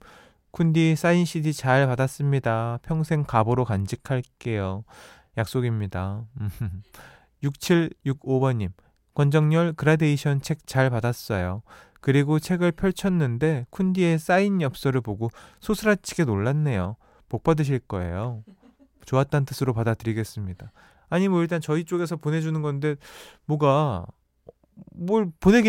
쿤디 사인 cd 잘 받았습니다. 평생 가보로 간직할게요. 약속입니다. 6765번님. 권정열, 그라데이션 책잘 받았어요. 그리고 책을 펼쳤는데, 쿤디의 사인 엽서를 보고, 소스라치게 놀랐네요. 복 받으실 거예요. 좋았다는 뜻으로 받아드리겠습니다. 아니, 뭐, 일단 저희 쪽에서 보내주는 건데, 뭐가, 뭘